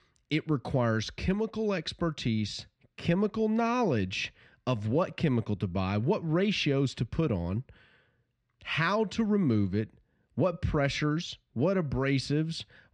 it requires chemical expertise. Chemical knowledge of what chemical to buy, what ratios to put on, how to remove it, what pressures, what abrasives,